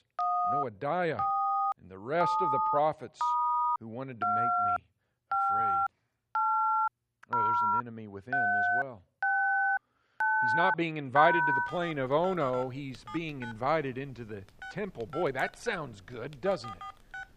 noadiah and the rest of the prophets who wanted to make me afraid Oh, there's an enemy within as well. He's not being invited to the plain of Ono, he's being invited into the temple. Boy, that sounds good, doesn't it?